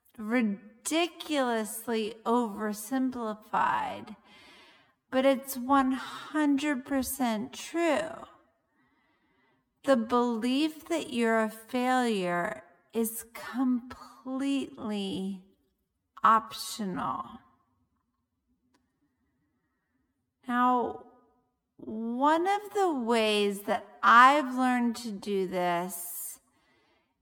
ridiculously oversimplified, but it's 100% true. The belief that you're a failure is completely optional. Now, one of the ways that I've learned to do this